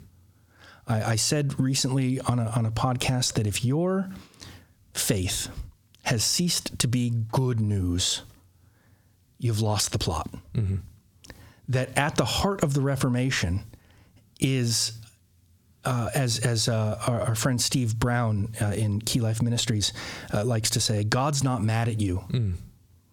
I said recently on a on a podcast that if your faith has ceased to be good news, you've lost the plot. Mm-hmm. That at the heart of the Reformation is, uh, as as uh, our, our friend Steve Brown uh, in Key Life Ministries uh, likes to say, God's not mad at you, mm-hmm.